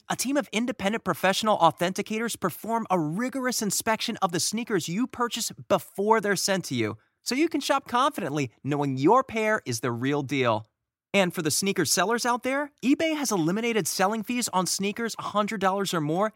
a team of independent professional authenticators perform a rigorous inspection of the sneakers you purchase before they're sent to you, so you can shop confidently knowing your pair is the real deal. And for the sneaker sellers out there, eBay has eliminated selling fees on sneakers $100 or more,